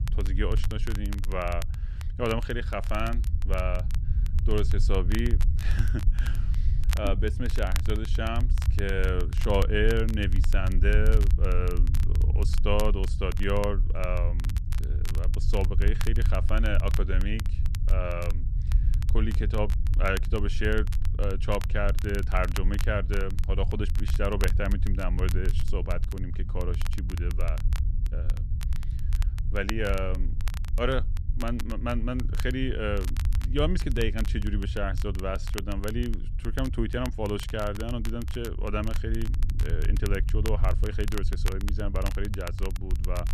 تازگی آشنا شدیم و یه آدم خیلی خفن و درست حسابی به اسم شهرزاد شمس که شاعر نویسنده استاد استادیار و با سابقه خیلی خفن اکادمیک کلی کتاب کتاب شعر چاپ کرده ترجمه کرده حالا خودش بیشتر و بهتر میتونیم در موردش صحبت کنیم که کاراش چی بوده و ولی آره من من من خیلی یا میگم که دقیقا چه جوری به شهرزاد وصل شدم ولی تو توییتر هم فالوش کردن و دیدم چه آدم خیلی اینتלקچوال و حرفای خیلی درست حسابی میزنه برام خیلی جذاب بود و